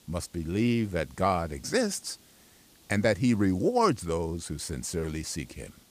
must believe that God exists and that He rewards those who sincerely seek Him.